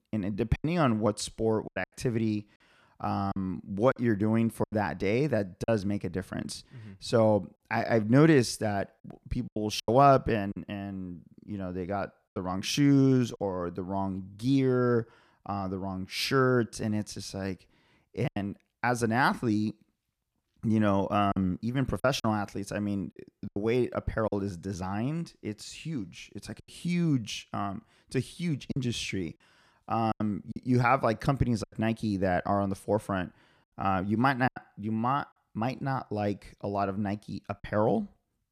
and depending on what sport what activity um, what you're doing for that day that does make a difference. Mm-hmm. So I, I've noticed that people will show up and and you know they got the wrong shoes or the wrong gear uh, the wrong shirt and it's just like and as an athlete, you know, um, even professional athletes. I mean, the way apparel is designed, it's huge. It's like a huge, um, it's a huge industry. Um, you, you have like companies like Nike that are on the forefront. Uh, you might not, you might might not like a lot of Nike apparel,